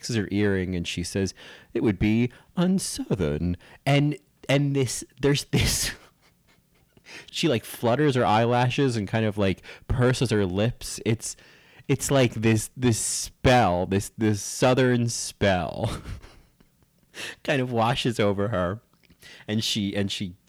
her earring and she says it would be un southern and and this there's this she like flutters her eyelashes and kind of like purses her lips it's it's like this this spell this this southern spell kind of washes over her and she and she